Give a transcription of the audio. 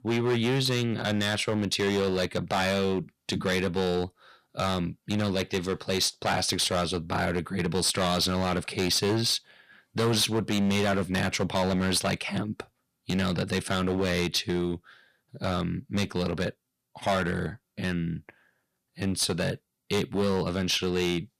we were using a natural material like a biodegradable um you know like they've replaced plastic straws with biodegradable straws in a lot of cases, those would be made out of natural polymers like hemp, you know that they found a way to um, make a little bit harder and and so that it will eventually